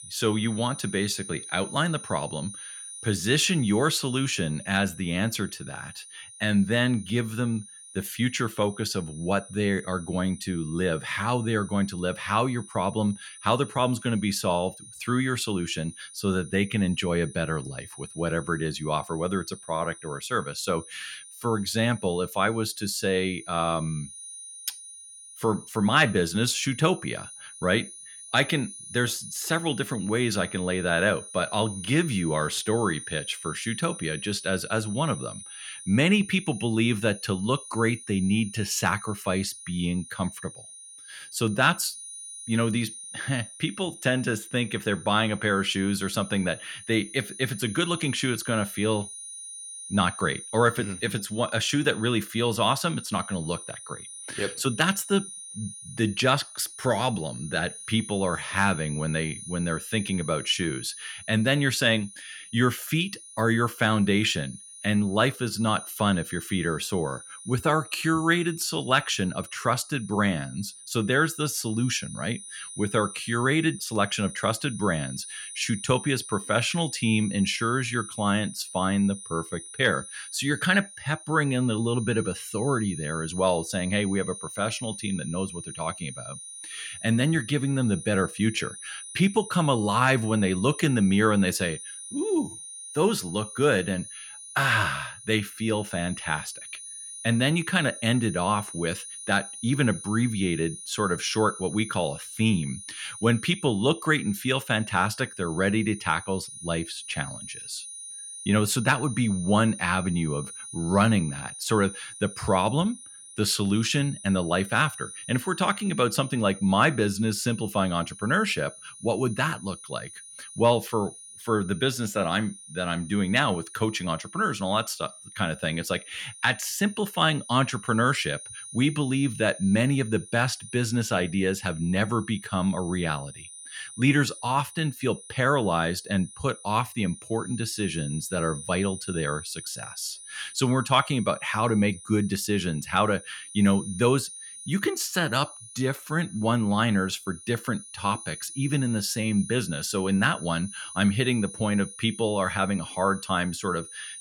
so you want to basically outline the problem, position your solution as the answer to that, and then give them. The future focus of what they are going to live, how they are going to live, how your problem, how the problem is going to be solved through your solution, so that they can enjoy a better life with whatever it is you offer, whether it's a product or a service. So, for example, if I was to say, um, for for my business, Shootopia, right, I can there's several different ways i can lay that out but i'll give you our story pitch for shootopia just as as one of them many people believe that to look great they need to sacrifice being comfortable so that's you know these people tend to think if they're buying a pair of shoes or something that they if, if it's a good looking shoe it's going to feel not great or if it mm-hmm. if it's a shoe that really feels awesome it's not going to look that great yep so that's the the jux problem that people are having when they when they're thinking about shoes and then you're saying your feet are your foundation and life is not fun if your feet are sore. With our curated selection of trusted brands, so there's the solution, right? With our curated selection of trusted brands, Shootopia's professional team ensures your clients find the perfect pair. So you're kind of peppering in a little bit of authority there as well, saying, hey, we have a professional team that knows what they're talking about. And then you're giving them the better future. People come alive when they look in the mirror and they say, Ooh, those look good. And Ah, they feel fantastic. And then you kind of ended off with that even abbreviated sort of short, what we call a theme. When people look great and feel fantastic, they're ready to tackle life's challenges. You know, so that would be one avenue of running that sort of the problem, the solution and the life after. And if we're talking about something like my business, simplifying entrepreneurship, what would that look like? Well, for, for the business that i'm that i'm doing now with coaching entrepreneurs and all that stuff kind of thing it's like at simplifying entrepreneurship we believe that many of the best business ideas have never become a reality leaders often feel paralyzed and put off the important decisions that are vital to their success so when we're talking about how to make good decisions how to you know those you can set up different one liners for different topics, even in the same business. So, in that one, I'm hitting the point of people are having a hard time, sort of,